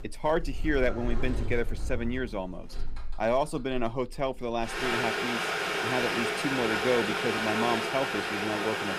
It's hard to hear that when we've been together for seven years almost. I've also been in a hotel for the last three and a half weeks and have at least two more to go because of my mom's health issues and I work in the